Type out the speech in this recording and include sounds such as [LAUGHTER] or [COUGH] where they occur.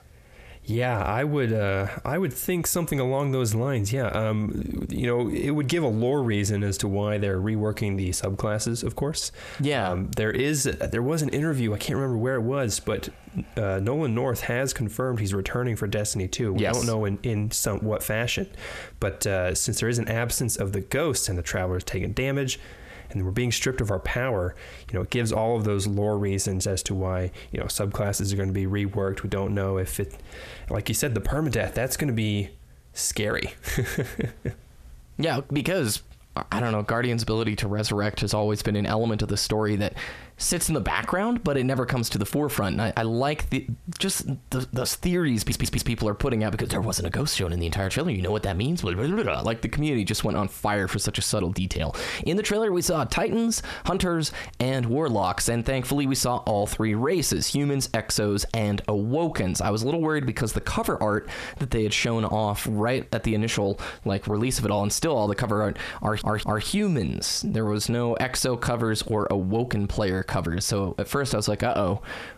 yeah i would uh i would think something along those lines yeah um you know it would give a lore reason as to why they're reworking the subclasses of course yeah um, there is there was an interview i can't remember where it was but uh, Nolan North has confirmed he's returning for Destiny Two. We yes. don't know in, in some what fashion, but uh, since there is an absence of the Ghost and the Traveler's taking damage, and we're being stripped of our power, you know, it gives all of those lore reasons as to why you know subclasses are going to be reworked. We don't know if it, like you said, the permadeath. That's going to be scary. [LAUGHS] yeah, because I don't know. Guardian's ability to resurrect has always been an element of the story that sits in the background but it never comes to the forefront and I, I like the just those the theories people are putting out because there wasn't a ghost shown in the entire trailer you know what that means blah, blah, blah, blah. like the community just went on fire for such a subtle detail in the trailer we saw titans hunters and warlocks and thankfully we saw all three races humans exos and Awokens. i was a little worried because the cover art that they had shown off right at the initial like release of it all and still all the cover art are humans there was no exo covers or awoken player covers so at first i was like uh-oh